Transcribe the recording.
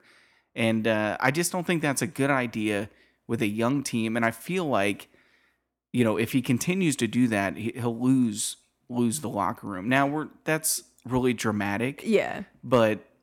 and uh, i just don't think that's a good idea with a young team and i feel like you know if he continues to do that he'll lose lose the locker room now we're that's really dramatic yeah but